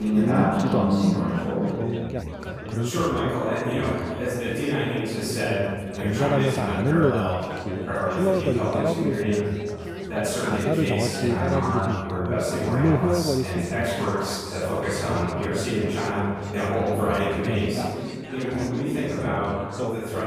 졸립지도 않고, 그런 게 아닐까요? 그러니까 신청하신 게 아닐까요? 그리고 잔잔하면서 아는 노래면 특히 흥얼거리고 따라 부를 수 있으니까, 뭐 가사를 정확히 따라 부르지 못해도 음을 흥얼거릴 수 있으니까 아마 그래서 신청하신 것 같습니다. 야간 배송 안전하게 잘 마무리